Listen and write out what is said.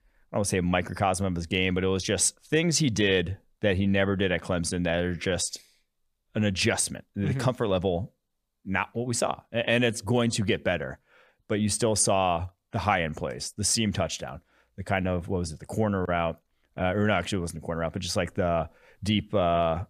don't want to say a microcosm of his game, but it was just things he did that he never did at Clemson that are just an adjustment. Mm-hmm. To the comfort level not what we saw and it's going to get better but you still saw the high end plays the seam touchdown the kind of what was it the corner route uh, or not actually it wasn't the corner route, but just like the deep